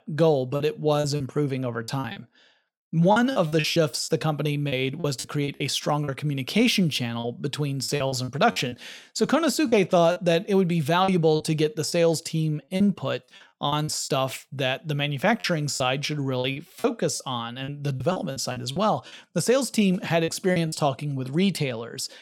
goal, but it was improving over time. One of the shifts the company made was to create a stronger communication channel between sales and production. So Konosuke thought that it would be valuable to get the sales team input on stuff that the manufacturing side should really focus on and the development side as well. The sales team had experience talking with retailers